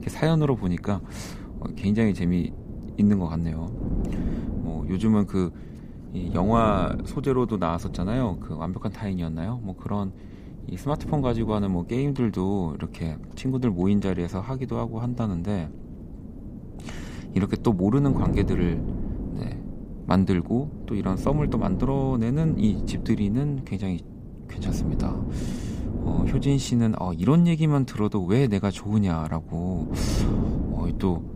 사연으로 보니까 굉장히 재미있는 것 같네요. 뭐, 요즘은 그이 영화 소재로도 나왔었잖아요. 그 완벽한 타인이었나요? 뭐, 그런 이 스마트폰 가지고 하는 뭐 게임들도 이렇게 친구들 모인 자리에서 하기도 하고 한다는데, 이렇게 또 모르는 관계들을 네 만들고 또 이런 썸을 또 만들어내는 이 집들이는 굉장히 괜찮습니다. 어, 효진씨는 어, 이런 얘기만 들어도 왜 내가 좋으냐라고 어또